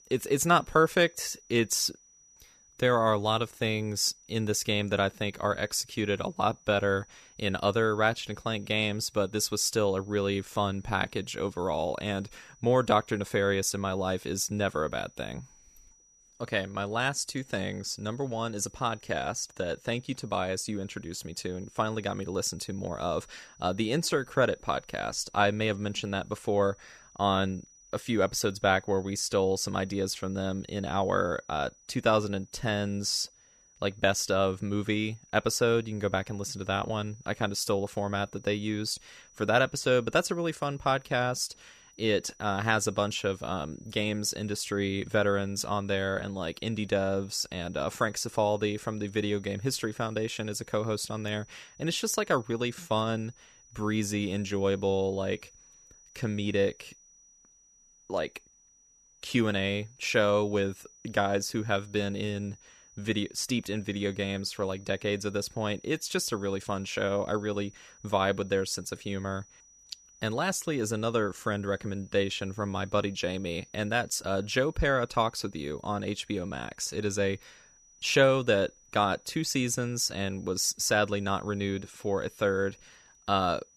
It's it's not perfect. It's. There are a lot of things in this game that I think are executed a lot better in other Ratchet and Clank games, but this was still a really fun package overall, and more Dr. Nefarious in my life is never a bad thing. Okay, my last two things. Number one is a podcast that, thank you, Tobias, you introduced me to and finally got me to listen to more of uh, the Insert Credit podcast. I may have mentioned that before on a few episodes back where we stole some ideas from them in our uh, 2010s like best of movie episode you can go back and listen to that one i kind of stole the format that they used for that episode but that's a really fun podcast it uh, has a bunch of um, games industry veterans on there and like indie devs and uh, frank Cifaldi from the video game history foundation is a co-host on there and it's just like a really fun breezy enjoyable like comedic like Q&A show with guys who have been in video, steeped in video games for like decades at this point. It's just a really fun show. I really vibe with their sense of humor. And lastly is another friend recommendation from my buddy Jamie, and that's uh, Joe Para Talks with You on HBO Max. It is a show that got two seasons and was sadly not renewed for a third uh,